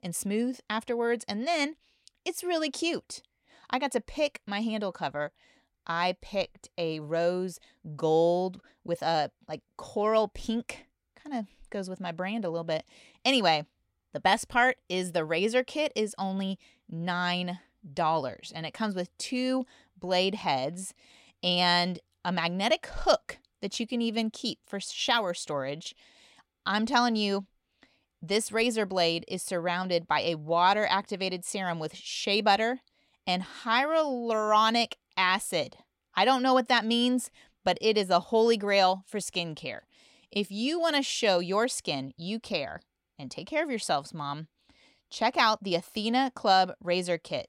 and smooth afterwards. And then it's really cute. I got to pick my handle cover. I picked a rose gold with a like coral pink kind of. Goes with my brand a little bit. Anyway, the best part is the razor kit is only $9 and it comes with two blade heads and a magnetic hook that you can even keep for shower storage. I'm telling you, this razor blade is surrounded by a water activated serum with shea butter and hyaluronic acid. I don't know what that means, but it is a holy grail for skincare if you want to show your skin you care and take care of yourselves mom check out the athena club razor kit